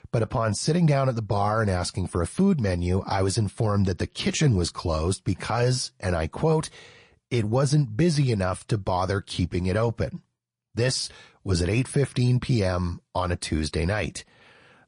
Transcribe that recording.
But upon sitting down at the bar and asking for a food menu, I was informed that the kitchen was closed because, and I quote, it wasn't busy enough to bother keeping it open. This was at 8:15 p.m. on a Tuesday night.